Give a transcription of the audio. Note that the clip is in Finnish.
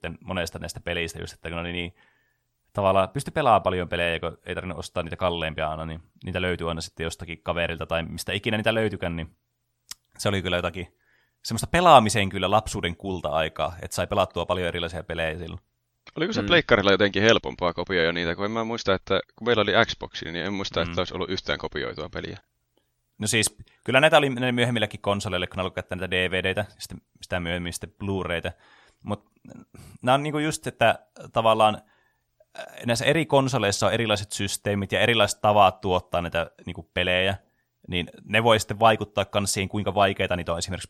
monesta näistä peleistä, just, että kun oli niin, pysty pelaamaan paljon pelejä, kun ei tarvinnut ostaa niitä kalleimpia aina, niin niitä löytyy aina sitten jostakin kaverilta tai mistä ikinä niitä löytykään, niin se oli kyllä jotakin semmoista pelaamisen kyllä lapsuuden kulta-aikaa, että sai pelattua paljon erilaisia pelejä sillä. Oliko se mm. jotenkin helpompaa kopioida jo niitä, kun en mä muista, että kun meillä oli Xboxi, niin en muista, mm. että olisi ollut yhtään kopioitua peliä. No siis, kyllä näitä oli myöhemmillekin konsoleille, kun alkoi käyttää näitä DVDitä, tä sitä myöhemmin sitten Blu-rayta. Mutta nämä on niinku just, että tavallaan näissä eri konsoleissa on erilaiset systeemit ja erilaiset tavat tuottaa näitä niinku pelejä, niin ne voi sitten vaikuttaa myös siihen, kuinka vaikeita niitä on